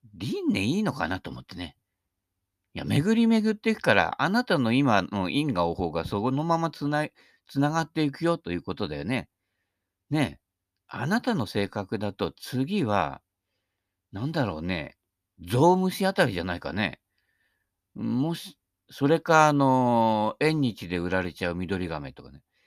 輪廻いいのかなと思ってね。いや、巡り巡っていくから、あなたの今の因果応報が、そのままつな,つながっていくよということだよね。ねえ、あなたの性格だと、次は、なんだろうね、象虫あたりじゃないかね。もし、それか、あの、縁日で売られちゃう緑亀とかね